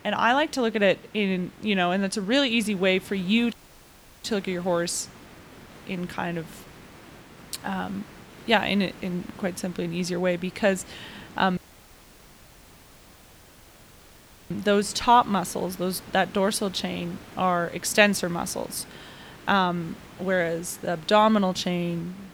and I like to look at it in, you know, and it's a really easy way for you to look at your horse. In kind of, um, yeah, in in quite simply an easier way because, um, those top muscles, those that dorsal chain are extensor muscles, um, whereas the abdominal chain,